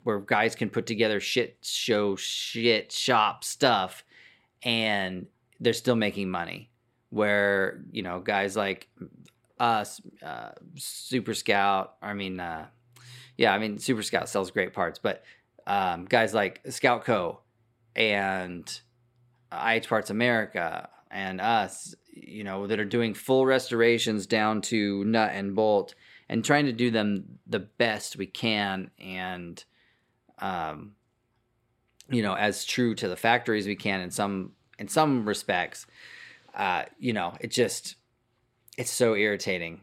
where guys can put together shit show, shit shop stuff, and they're still making money. Where you know guys like us uh, super scout i mean uh, yeah i mean super scout sells great parts but um, guys like scout co and ih parts america and us you know that are doing full restorations down to nut and bolt and trying to do them the best we can and um, you know as true to the factories we can in some in some respects uh, you know it just it's so irritating